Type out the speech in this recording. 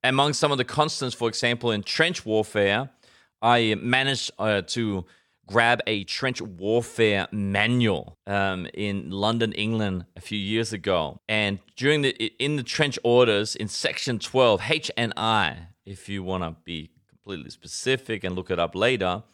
Among some of the constants, for example, in trench warfare, I managed uh, to. Grab a trench warfare manual um, in London, England, a few years ago, and during the in the trench orders in section twelve H and I. If you want to be completely specific and look it up later,